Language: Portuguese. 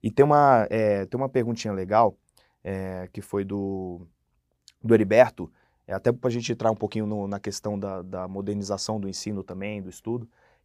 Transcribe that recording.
E tem uma, é, tem uma perguntinha legal, é, que foi do, do Heriberto, até para a gente entrar um pouquinho no, na questão da, da modernização do ensino também, do estudo,